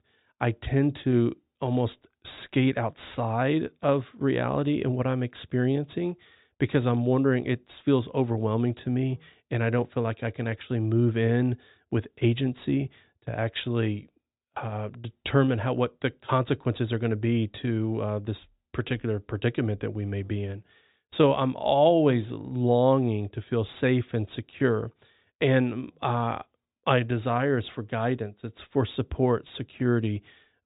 I tend to almost skate outside of reality and what I'm experiencing, because I'm wondering. It feels overwhelming to me, and I don't feel like I can actually move in with agency to actually uh, determine how what the consequences are going to be to uh, this particular predicament that we may be in. So I'm always longing to feel safe and secure, and. Uh, I desire is for guidance, it's for support, security,